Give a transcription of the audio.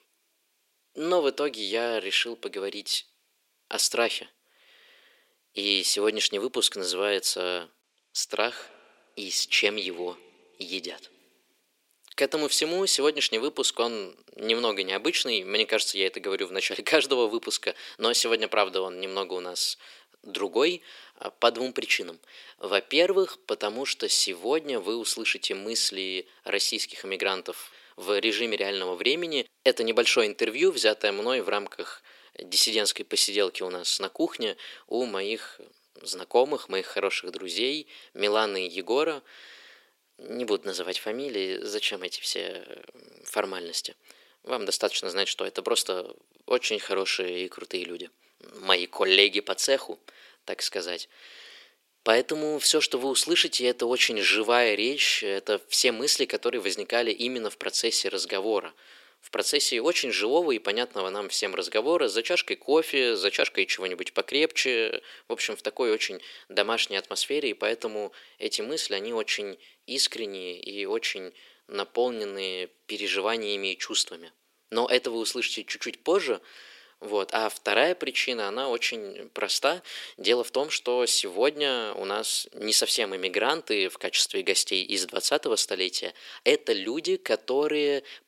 Но в итоге я решил поговорить о страхе. И сегодняшний выпуск называется ⁇ Страх и с чем его едят ⁇ К этому всему сегодняшний выпуск, он немного необычный. Мне кажется, я это говорю в начале каждого выпуска, но сегодня, правда, он немного у нас другой по двум причинам. Во-первых, потому что сегодня вы услышите мысли российских иммигрантов в режиме реального времени. Это небольшое интервью, взятое мной в рамках диссидентской посиделки у нас на кухне у моих знакомых, моих хороших друзей Миланы и Егора. Не буду называть фамилии, зачем эти все формальности. Вам достаточно знать, что это просто очень хорошие и крутые люди. Мои коллеги по цеху так сказать. Поэтому все, что вы услышите, это очень живая речь, это все мысли, которые возникали именно в процессе разговора. В процессе очень живого и понятного нам всем разговора за чашкой кофе, за чашкой чего-нибудь покрепче, в общем, в такой очень домашней атмосфере, и поэтому эти мысли, они очень искренние и очень наполненные переживаниями и чувствами. Но это вы услышите чуть-чуть позже, вот. А вторая причина, она очень проста. Дело в том, что сегодня у нас не совсем иммигранты в качестве гостей из 20-го столетия. Это люди, которые